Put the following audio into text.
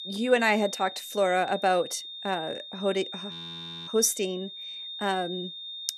you and I had talked to Flora about uh, hosting um,